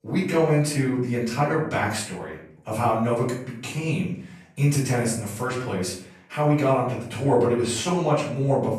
we go into the entire backstory of how Novak became. Into tennis in the first place, how he got onto the tour, but it was so much more